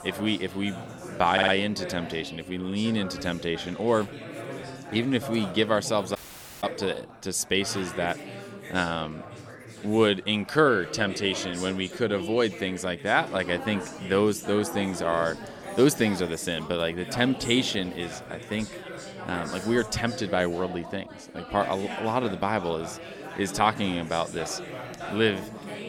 if we if we buy into temptation if we lean into temptation or even if we give ourselves up to to spaces that um would incur temptation when we could avoid things like that like i think those those things are those things are the sin but like the temptation is i think um like we are tempted by worldly things like part a lot of the bible is is talking about this live